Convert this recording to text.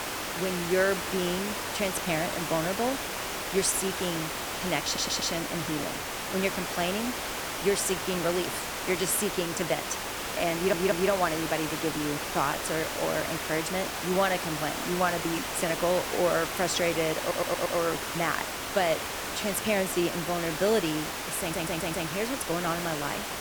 when you're being transparent and vulnerable, you're seeking connection and healing. When you're complaining, you're seeking relief. You're just seeking to vent and you don't want anybody to give you thoughts or or encouragement. You want to complain. You want to be cynical or frustrated or mad. But Transparency and vulnerability is saying, here's what's going on in my life,